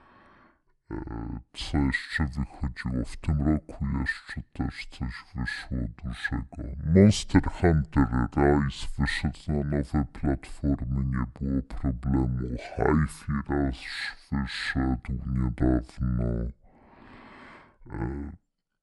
co jeszcze wychodziło w tym roku, jeszcze też coś wyszło dużego. Monster Hunter Rise wyszedł na nowe platformy, nie było problemu Hive wyszedł niedawno.